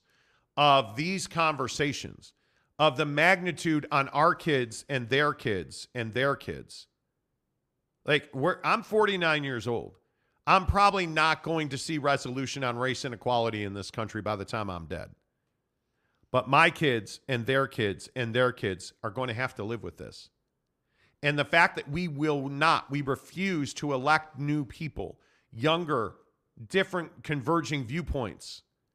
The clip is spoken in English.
of these conversations, of the magnitude on our kids and their kids and their kids, like, we're, I'm 49 years old. I'm probably not going to see resolution on race inequality in this country by the time I'm dead. But my kids and their kids and their kids are going to have to live with this. And the fact that we will not, we refuse to elect new people younger different converging viewpoints